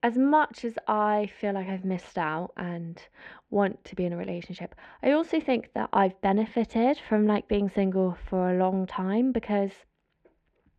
as much as I feel like I've missed out and want to be in a relationship I also think that I've benefited from like being single for a long time because